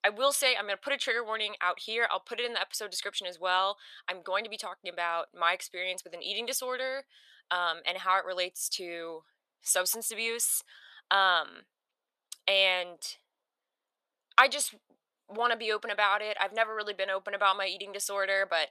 I will say I'm going to put a trigger warning out here. I'll put it in the episode description as well. I'm going to be talking about my experience with an eating disorder um, and how it relates to substance abuse. Um, and I just want to be open about it. I've never really been open about my eating disorder, but